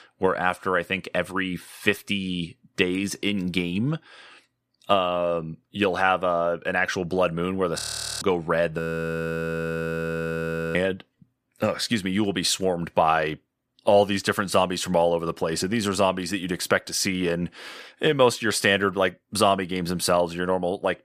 where after I think every 50 days in-game um you'll have a an actual blood moon where the go red, the and oh, excuse me, you will be swarmed by all these different zombies from all over the place and these are zombies that you'd expect to see in in most of your standard like zombie games themselves, your normal like